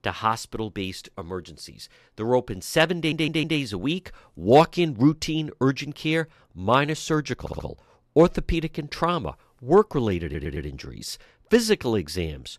to hospital based emergencies. They're open seven days a week, walk in routine, urgent care, minor surgical, orthopedic and trauma, work related injuries, physical exams,